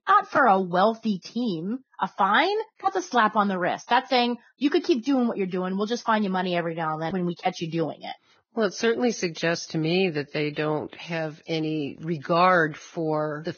not for a wealthy team a fine that's a slap on the wrist that's saying you could keep doing what you're doing we'll just find you money every now and then when we catch you doing it well it certainly suggests to me that they don't have any regard for the